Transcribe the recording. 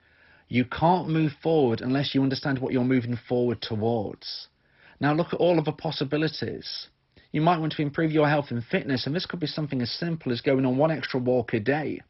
You can't move forward unless you understand what you're moving forward towards. Now, look at all of the possibilities. You might want to improve your health and fitness, and this could be something as simple as going on one extra walk a day,